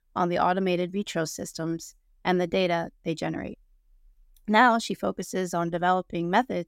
on the automated vitro systems and the data they generate. Now she focuses on developing